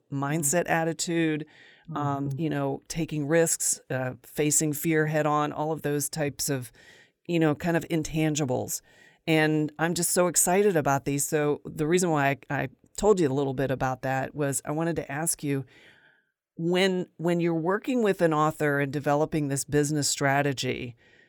mindset mm-hmm. attitude um, you know taking risks uh, facing fear head on all of those types of you know kind of intangibles and i'm just so excited about these so the reason why i, I told you a little bit about that was i wanted to ask you when when you're working with an author and developing this business strategy